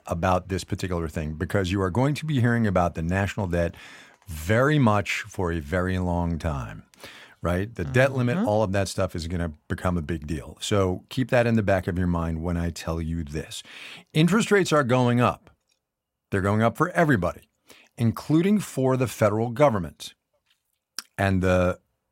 about this particular thing, because you are going to be hearing about the national debt very much for a very long time, right? The uh-huh. debt limit, all of that stuff is going to become a big deal. So keep that in the back of your mind when I tell you this. Interest rates are going up. They're going up for everybody, including for the federal government. And the